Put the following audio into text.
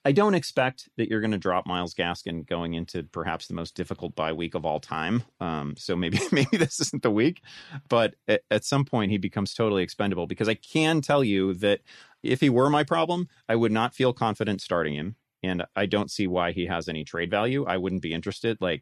I don't expect that you are going to drop Miles Gaskin going into perhaps the most difficult bye week of all time. Um, so maybe maybe this isn't the week. But at, at some point he becomes totally expendable because I can tell you that. If he were my problem, I would not feel confident starting him, and I don't see why he has any trade value. I wouldn't be interested.